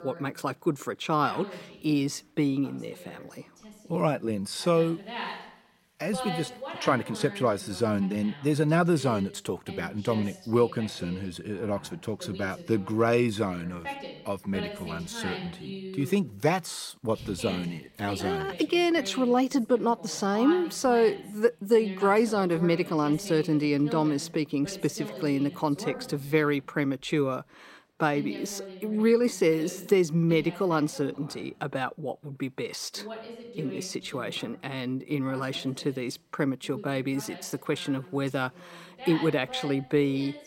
what makes life good for a child is being in their family. all right, lynn. so. As we're just trying to conceptualise the zone, then there's another zone that's talked about, and Dominic Wilkinson, who's at Oxford, talks about the grey zone of, of medical uncertainty. Do you think that's what the zone is, our zone? Uh, is? Again, it's related but not the same. So the, the grey zone of medical uncertainty, and Dom is speaking specifically in the context of very premature babies, it really says there's medical uncertainty about what would be best in this situation and in relation to these premature babies it's the question of whether it would actually be